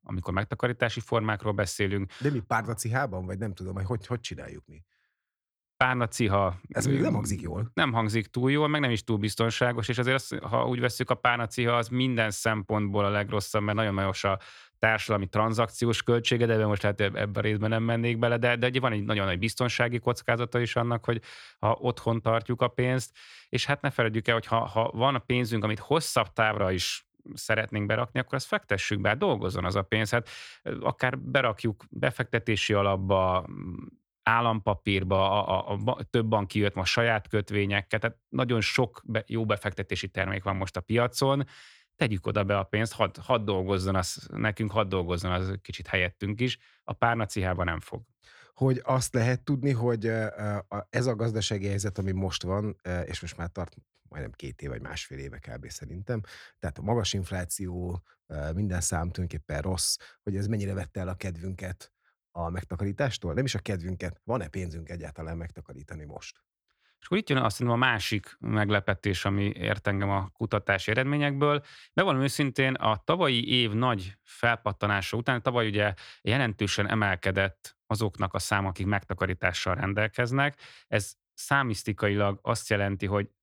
amikor megtakarítási formákról beszélünk. De mi pár vagy nem tudom, hogy hogy csináljuk mi. Cíha, Ez még nem hangzik jól. Nem hangzik túl jól, meg nem is túl biztonságos, és azért, az, ha úgy veszük a pánaciha, az minden szempontból a legrosszabb, mert nagyon nagyos a társadalmi tranzakciós költsége, de most hát ebben a részben nem mennék bele, de, de van egy nagyon nagy biztonsági kockázata is annak, hogy ha otthon tartjuk a pénzt, és hát ne feledjük el, hogy ha, ha van a pénzünk, amit hosszabb távra is szeretnénk berakni, akkor ezt fektessük be, hát dolgozzon az a pénz. Hát akár berakjuk befektetési alapba, állampapírba, a, a, a többan kijött ma saját kötvényekkel, tehát nagyon sok be, jó befektetési termék van most a piacon, tegyük oda be a pénzt, had, hadd dolgozzon az nekünk, hadd dolgozzon az kicsit helyettünk is, a párnacihában nem fog. Hogy azt lehet tudni, hogy ez a gazdasági helyzet, ami most van, és most már tart majdnem két év, vagy másfél éve kb. szerintem, tehát a magas infláció, minden szám tulajdonképpen rossz, hogy ez mennyire vette el a kedvünket a megtakarítástól? Nem is a kedvünket. Van-e pénzünk egyáltalán megtakarítani most? És akkor itt jön azt a másik meglepetés, ami ért engem a kutatási eredményekből. De van őszintén, a tavalyi év nagy felpattanása után, tavaly ugye jelentősen emelkedett azoknak a szám, akik megtakarítással rendelkeznek. Ez számisztikailag azt jelenti, hogy